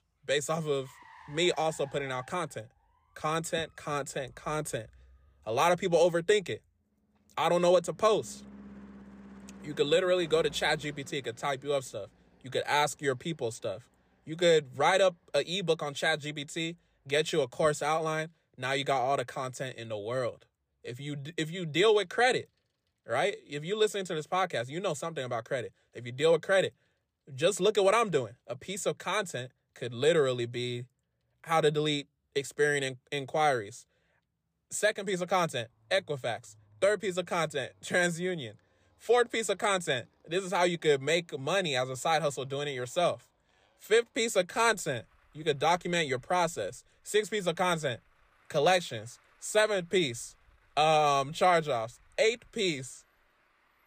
based off of me also putting out content, content, content, content. A lot of people overthink it. I don't know what to post. You could literally go to ChatGPT. It could type you up stuff. You could ask your people stuff. You could write up a ebook on ChatGPT. Get you a course outline. Now you got all the content in the world. If you if you deal with credit, right? If you listening to this podcast, you know something about credit. If you deal with credit, just look at what I'm doing. A piece of content could literally be how to delete Experian inquiries. Second piece of content, Equifax. Third piece of content, TransUnion. Fourth piece of content. This is how you could make money as a side hustle doing it yourself. Fifth piece of content. You could document your process. Sixth piece of content. Collections. Seventh piece. Um, charge-offs. Eighth piece.